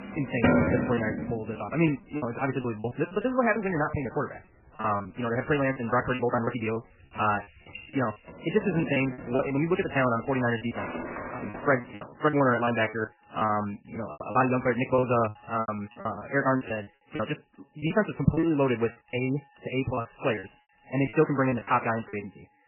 insane to me that the 49ers can pull this off. I mean you know it's obviously believable but this is what happens when you're not paying a quarterback um you know they have Trey Lance and Brock Purdy both on rookie deals uh you know it just is insane what and when you look at the talent on the 49 ers defense uh, you got Fred you know Fred Warner at linebacker um you know a, a lot of young players Nick Boza, um uh Eric Armstead, you know, just defense is completely loaded with A to A plus players, and they still can bring in the top guy in free agency.